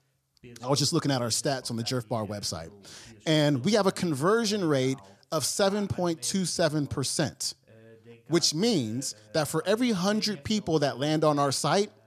I was just looking at our stats on the Jerf bar website, and we have a conversion rate of 7.27%, which means that for every 100 people that land on our site,